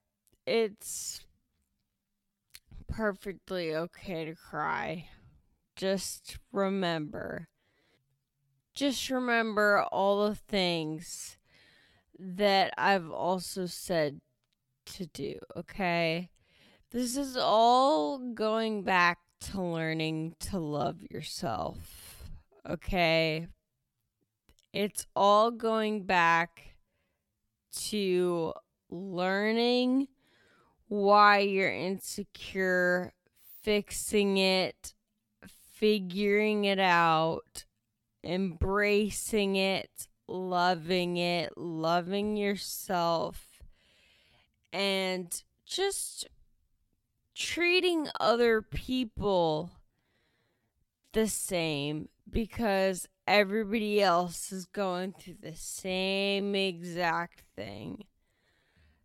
It's perfectly okay to cry. Just remember, just remember all the things that I've also said to do, okay? This is all going back to learning to love yourself, okay? It's all going back to learning why you're insecure, fixing it, figuring it out. Embracing it, loving it, loving yourself, and just treating other people the same because everybody else is going through the same exact thing.